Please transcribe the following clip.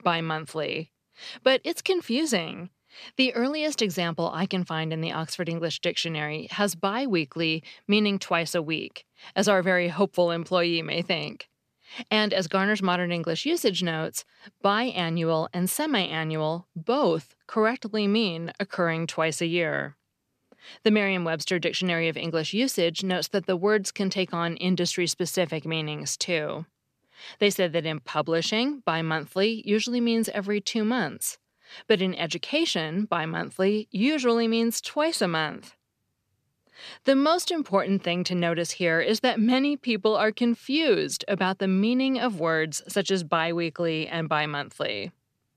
bimonthly. But it’s confusing. The earliest example I can find in the Oxford English Dictionary has biweekly meaning twice a week, as our very hopeful employee may think. And as Garner's Modern English Usage notes, biannual and semiannual both correctly mean occurring twice a year. The Merriam-Webster Dictionary of English Usage notes that the words can take on industry-specific meanings, too. They said that in publishing, bimonthly usually means every two months, but in education, bimonthly usually means twice a month. The most important thing to notice here is that many people are confused about the meaning of words such as biweekly and bi-monthly.